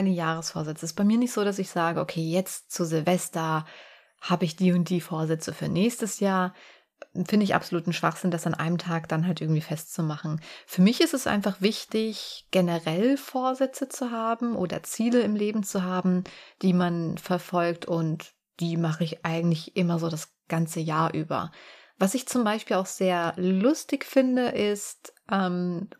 Jahresvorsätze. Es ist bei mir nicht so, dass ich sage, okay, jetzt zu Silvester habe ich die und die Vorsätze für nächstes Jahr finde ich absoluten Schwachsinn, das an einem Tag dann halt irgendwie festzumachen. Für mich ist es einfach wichtig, generell Vorsätze zu haben oder Ziele im Leben zu haben, die man verfolgt und die mache ich eigentlich immer so das ganze Jahr über. Was ich zum Beispiel auch sehr lustig finde, ist, ähm,